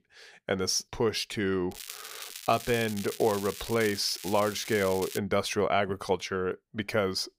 and this push to upend or replace large scale industrial agriculture. Because